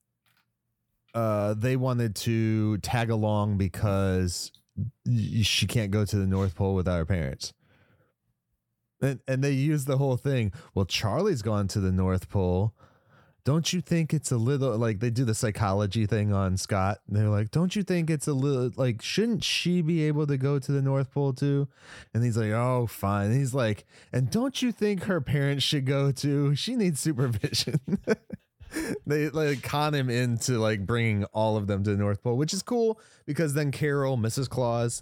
they wanted to tag along because. She can't go to the North Pole without her parents, and and they use the whole thing. Well, Charlie's gone to the North Pole. Don't you think it's a little like they do the psychology thing on Scott? And they're like, don't you think it's a little like shouldn't she be able to go to the North Pole too? And he's like, oh, fine. And he's like, and don't you think her parents should go too? She needs supervision. they like con him into like bringing all of them to the north pole which is cool because then carol mrs claus